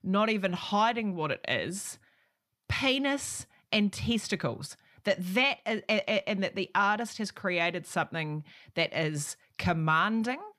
not even hiding what it is, penis and testicles that that and that the artist has created something that is commanding